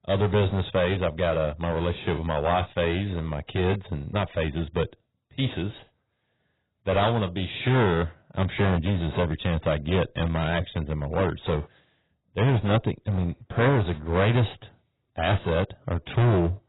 other business phase i've got a my relationship with my wife phase and my kids and not phases but pieces that i want to be sure i'm sharing jesus every chance i get in my actions and my words. so there is nothing i mean prayer is the greatest asset or tool